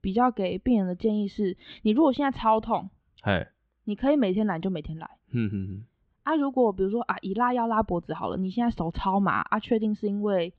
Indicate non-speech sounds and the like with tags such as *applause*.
比较给病人的建议是，你如果现在超痛，hey. 你可以每天来就每天来。嗯 *laughs* 啊，如果比如说啊，一拉腰拉脖子好了，你现在手超麻啊，确定是因为